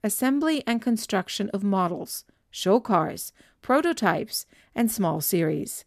assembly and construction of models show cars prototypes and small series